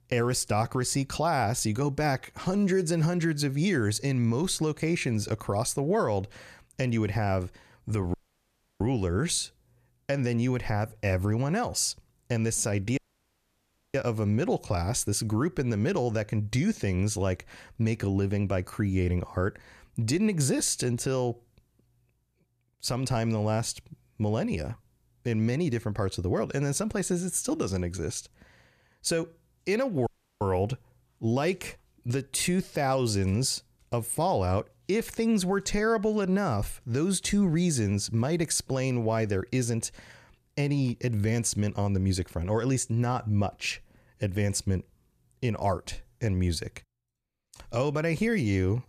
aristocracy class, you go back hundreds and hundreds of years in most locations across the world, and you would have the rulers and then you would have everyone else and this idea of a middle class this group in the middle that can do things like make a living by creating art didn't exist until sometime in the last millennia in many different parts of the world and in some places it still doesn't exist so in a world like the 2000s of fallout if things were terrible enough, those two reasons might explain why there isn't any advancement on the music front, or at least not much advancement in art and music. Oh, but I hear you.